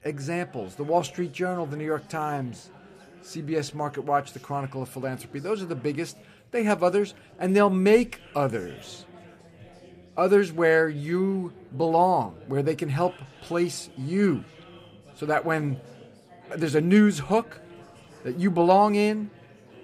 Examples: The Wall Street Journal, The New York Times, CBS Market Watch, The Chronicle of Philanthropy. Those are the biggest. They have others, and they'll make others. Others, where you belong, where they can help place you, so that when there's a news hook that you belong in,